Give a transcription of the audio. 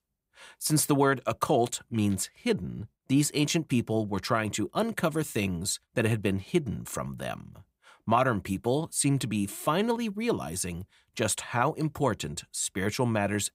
Since the word occult means hidden, these ancient people were trying to uncover things that had been hidden from them. Modern people seem to be finally realizing just how important spiritual matters